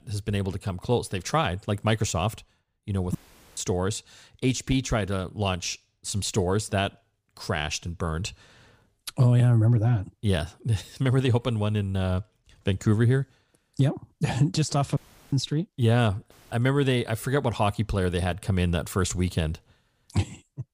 has been able to come close they've tried like microsoft you know, with mm-hmm. stores, HP tried to launch some stores that crashed and burned. Oh yeah, I remember that. Yeah, remember they opened one in uh, Vancouver here. Yep, just off of Robson Street. Yeah, I remember they. I forget what hockey player they had come in that first weekend,